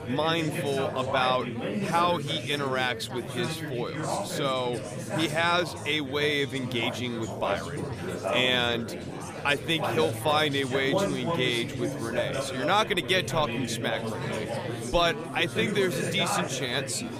mindful about how he interacts with his foils. So he has a way of engaging with Byron, and I think he'll find a way to engage with Renee. So you're not going to get talking smack Renee, but I think there's a decent chance